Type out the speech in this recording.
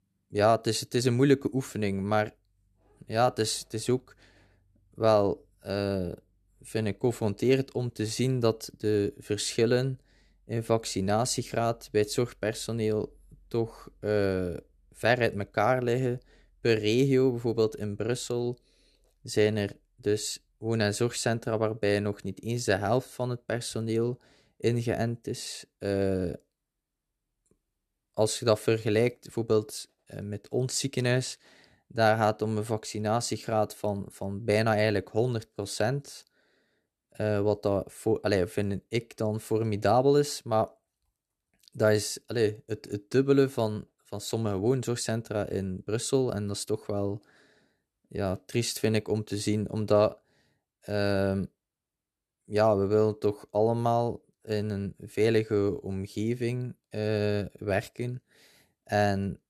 ja, het is, het is een moeilijke oefening. Maar ja, het, is, het is ook wel, uh, vind ik, confronterend om te zien dat de verschillen in vaccinatiegraad bij het zorgpersoneel toch uh, ver uit elkaar liggen per regio. Bijvoorbeeld in Brussel zijn er dus woon- en zorgcentra waarbij nog niet eens de helft van het personeel ingeënt is. Uh, als je dat vergelijkt, bijvoorbeeld met ons ziekenhuis, daar gaat het om een vaccinatiegraad van, van bijna eigenlijk 100%. Uh, wat dat, fo- allee, vind ik dan, formidabel is. Maar dat is allee, het, het dubbele van, van sommige woonzorgcentra in Brussel. En dat is toch wel ja, triest, vind ik, om te zien. Omdat, uh, ja, we willen toch allemaal in een veilige omgeving uh, werken... En,